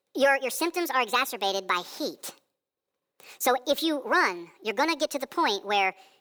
your, your symptoms are exacerbated by heat so if you run you're gonna get to the point where